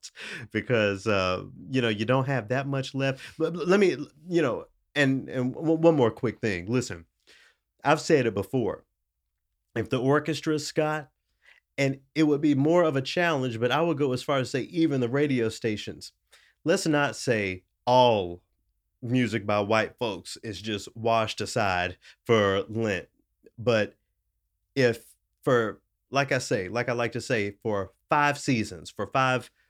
because uh you know you don't have that much left but let me you know and and one more quick thing listen i've said it before if the orchestra is scott and it would be more of a challenge but i would go as far as say even the radio stations let's not say all music by white folks is just washed aside for lent but if for like I say, like I like to say, for five seasons, for five